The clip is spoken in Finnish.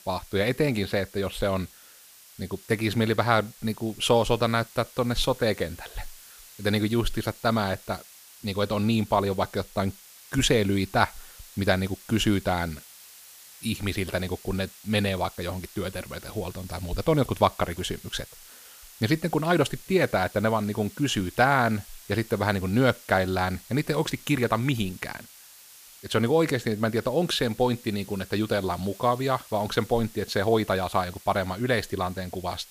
Ja etenkin se, että jos se on, niin tekisi mieli vähän niin soosota näyttää tuonne sote-kentälle. Että niin tämä, että, niin et on niin paljon vaikka jotain kyselyitä, mitä niin kysytään ihmisiltä, niin kun ne menee vaikka johonkin työterveydenhuoltoon tai muuta. Että on jotkut vakkarikysymykset. Ja sitten kun aidosti tietää, että ne vaan niin kysytään, ja sitten vähän niin kuin nyökkäillään, ja niitä ei kirjata mihinkään. Et se on niin oikeasti, että mä en tiedä, onko sen pointti, niin kuin, että jutellaan mukavia, vai onko sen pointti, että se hoitaja saa joku paremman yleistilanteen kuvas,